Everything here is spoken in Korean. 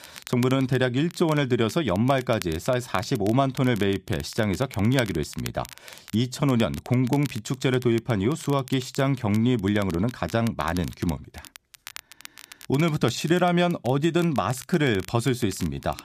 정부는 대략 1조 원을 들여서 연말까지 쌀 45만 톤을 매입해 시장에서 격리하기로 했습니다. 2005년 공공비축제를 도입한 이후 수확기 시장 격리 물량으로는 가장 많은 규모입니다. 오늘부터 실외라면 어디든 마스크를 벗을 수 있습니다.